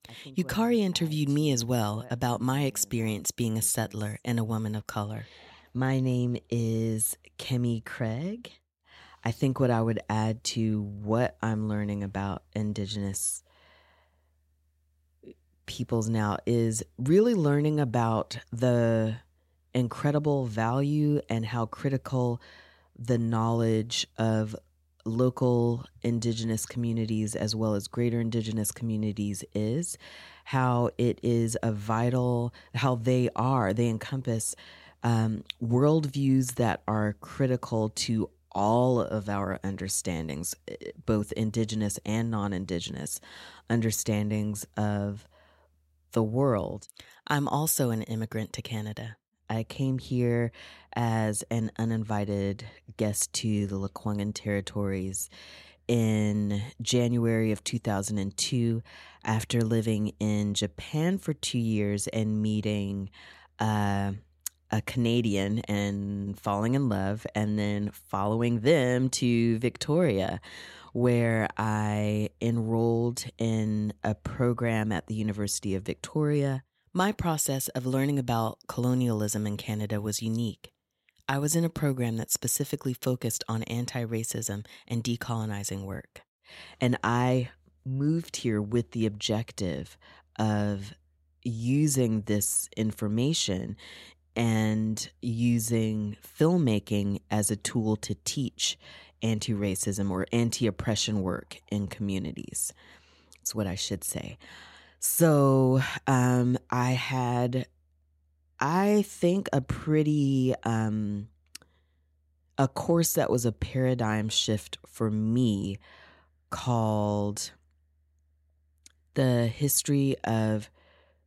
Yukari interviewed me as well that's about that's my experience being a settler and a woman of color. My name is Kemi Craig. I think what I would add to what I'm learning about Indigenous peoples now is really learning about the incredible value and how critical the knowledge of local Indigenous communities as well as greater Indigenous communities is, how it is a vital, how they are, they encompass. Um, Worldviews that are critical to all of our understandings, both indigenous and non indigenous understandings of the world. I'm also an immigrant to Canada. I came here as an uninvited guest to the Lekwungen territories in January of 2002 after living in Japan for two years and meeting. Uh, a Canadian and falling in love, and then following them to Victoria, where I enrolled in a program at the University of Victoria. My process of learning about colonialism in Canada was unique. I was in a program that specifically focused on anti racism and decolonizing work. And I moved here with the objective of using this information and using filmmaking as a tool to teach anti-racism or anti-oppression work in communities that's what i should say so um, i had i think a pretty um, a course that was a paradigm shift for me called the history of